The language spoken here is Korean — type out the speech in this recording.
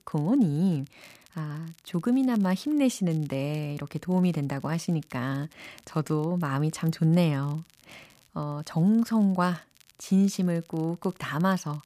아, 조금이나마 힘내시는데 이렇게 도움이 된다고 하시니까 저도 마음이 참 좋네요. 어, 정성과 진심을 꾹꾹 담아서